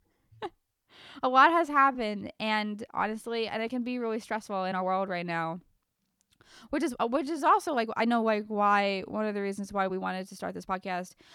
A lot has happened, and honestly, and it can be really stressful in our world right now. Which is which is also like I know like why one of the reasons why we wanted to start this podcast